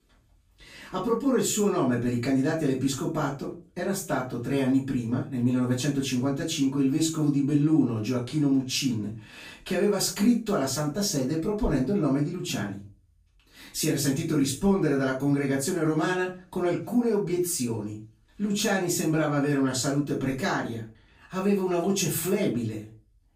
A proporre il suo nome per i candidati all'Episcopato era stato tre anni prima, nel 1955, il vescovo di Belluno, Gioacchino Mucin, che aveva scritto alla Santa Sede proponendo il nome di Luciani. Si era sentito rispondere dalla congregazione romana con alcune obiezioni. Luciani sembrava avere una salute precaria, aveva una voce flebile